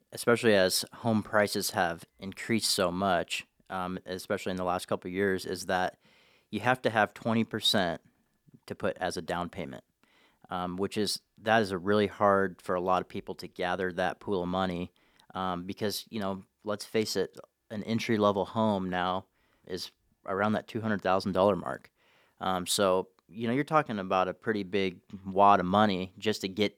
especially as home prices have increased so much um, especially in the last couple of years is that you have to have 20% to put as a down payment, um, which is that is a really hard for a lot of people to gather that pool of money um, because, you know, let's face it, an entry level home now is around that $200,000 mark. Um, so, you know, you're talking about a pretty big wad of money just to get